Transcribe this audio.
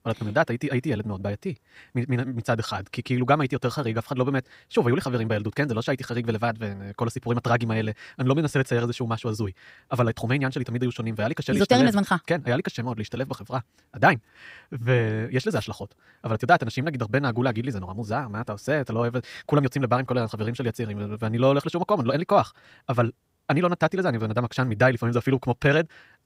אבל את גם יודעת, הייתי, הייתי ילד מאוד בעייתי מ, מ, מצד אחד, כי כאילו גם הייתי יותר חריג, אף אחד לא באמת... שוב, היו לי חברים בילדות, כן? זה לא שהייתי חריג ולבד וכל הסיפורים הטראגיים האלה. אני לא מנסה לצייר איזשהו משהו הזוי. אבל תחומי עניין שלי תמיד היו שונים, והיה לי קשה להשתלב. איזוטרם לזמנך. כן, היה לי קשה מאוד להשתלב בחברה. עדיין. ויש לזה השלכות. אבל את יודעת, אנשים נגיד, הרבה נהגו להגיד לי, זה נורא מוזר, מה אתה עושה, אתה לא אוהב... את... כולם יוצאים לבר עם כל החברים שלי הצעירים, ו- ו- ו- ואני לא הולך לשום מקום, אני, לא, אין לי כוח. אבל אני לא נתתי לזה, אני אדם עקשן מדי, לפעמים זה אפילו כמו פרד.